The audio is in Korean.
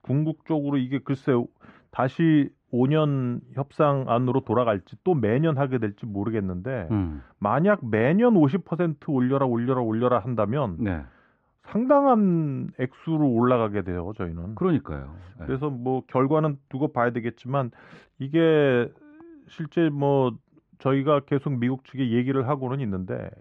궁극적으로 이게 글쎄 다시 5년 협상 안으로 돌아갈지 또 매년 하게 될지 모르겠는데 음. 만약 매년 50% 올려라 올려라 올려라 한다면 네. 상당한 액수로 올라가게 되어 저희는 그러니까요. 네. 그래서 뭐 결과는 두고 봐야 되겠지만 이게 실제 뭐 저희가 계속 미국 측에 얘기를 하고는 있는데